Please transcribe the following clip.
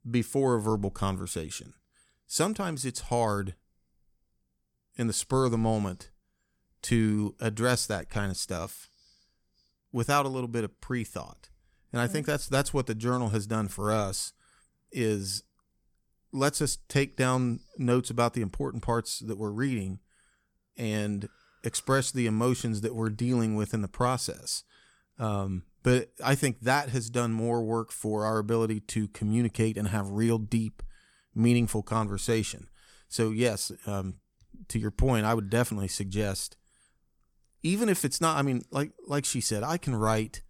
before a verbal conversation, sometimes it's hard in the spur of the moment to address that kind of stuff without a little bit of prethought. And I think that's, that's what the journal has done for us is lets us take down notes about the important parts that we're reading and express the emotions that we're dealing with in the process. Um, but i think that has done more work for our ability to communicate and have real deep meaningful conversation so yes um, to your point i would definitely suggest even if it's not i mean like like she said i can write